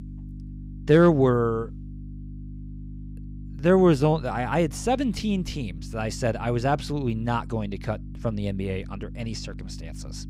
There were, there was only I I had seventeen teams that I said I was absolutely not going to cut from the NBA under any circumstances.